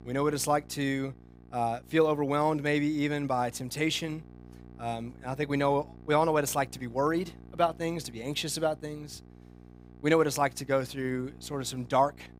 we know what it's like to uh, feel overwhelmed maybe even by temptation um, and i think we know we all know what it's like to be worried about things to be anxious about things we know what it's like to go through sort of some dark